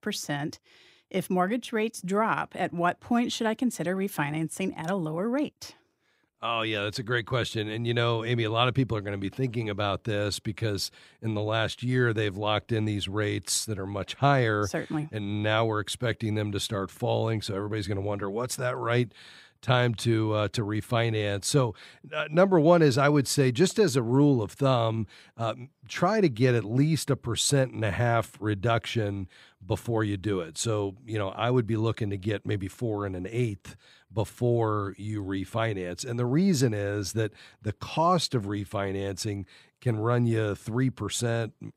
If mortgage rates drop, at what point should I consider refinancing at a lower rate?" Oh yeah, that's a great question. And you know, Amy, a lot of people are going to be thinking about this because in the last year they've locked in these rates that are much higher. Certainly. And now we're expecting them to start falling, so everybody's going to wonder what's that right time to uh, to refinance so uh, number one is i would say just as a rule of thumb uh, try to get at least a percent and a half reduction before you do it so you know i would be looking to get maybe four and an eighth before you refinance and the reason is that the cost of refinancing can run you three percent